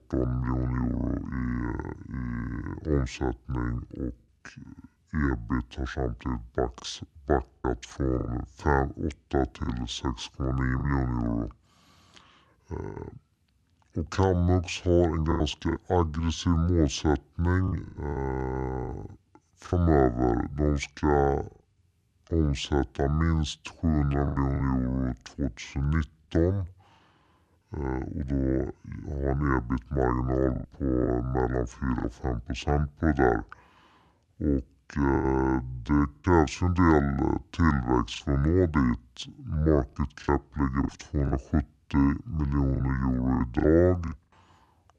miljoner euro i, i omsättning och ebit har samtidigt backat från 5, 8 till 6,9 miljoner euro. Kamux har en ganska aggressiv målsättning framöver. De ska omsätta minst 700 miljoner euro 2019 och då ha en ebit marginal på mellan 4 och 5 på det där. Och eh, det krävs ju en del tillväxt från att nå dit. Market cap ligger på 270 miljoner euro idag.